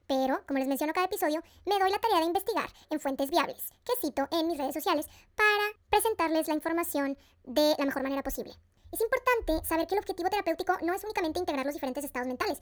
pero como les menciono cada episodio, me doy la tarea de investigar en fuentes viables que cito en mis redes sociales para presentarles la información de la mejor manera posible. Es importante saber que el objetivo terapéutico no es únicamente integrar los diferentes estados mentales.